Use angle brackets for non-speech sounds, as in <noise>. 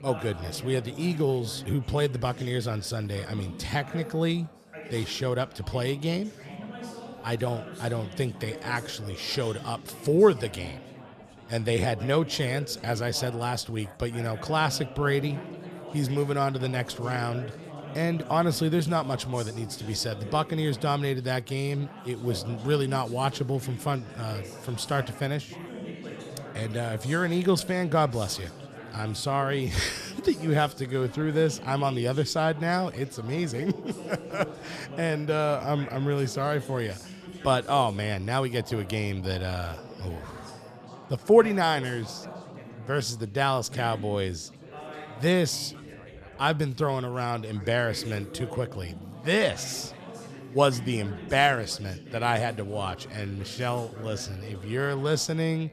oh goodness we had the eagles who played the buccaneers on sunday i mean technically they showed up to play a game i don't i don't think they actually showed up for the game and they had no chance as i said last week but you know classic brady he's moving on to the next round and honestly, there's not much more that needs to be said. The Buccaneers dominated that game. It was really not watchable from front, uh from start to finish. And uh, if you're an Eagles fan, God bless you. I'm sorry <laughs> that you have to go through this. I'm on the other side now. It's amazing, <laughs> and uh, I'm I'm really sorry for you. But oh man, now we get to a game that oh, uh, the 49ers versus the Dallas Cowboys. This. I've been throwing around embarrassment too quickly. This was the embarrassment that I had to watch and Michelle, listen, if you're listening,